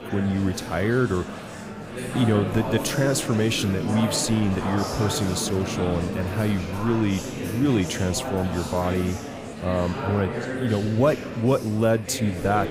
when you retired or you know the the transformation that we've seen that you're posting in social and, and how you've really really transformed your body. Um, I want to you know what what led to that